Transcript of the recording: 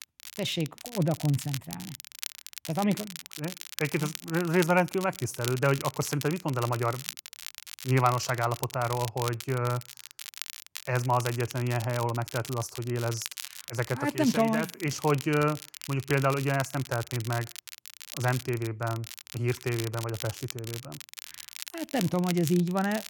tessék oda koncentrálni. Tehát amikor... Okay. Egyébként ez részben rendkívül megtisztelő, de hogy akkor szerintem mit mond el a magyar nyilvánosság állapotáról, hogy ez ma az egyetlen ilyen hely, ahol megteheted azt, hogy élezd ezeket hát a késeidet, tudom, és hogy mondjuk például ugye ezt nem tehetnéd meg az MTV-ben, a Hír vagy a Pesti TV-ben. Hát nem tudom, hogy ez így van-e.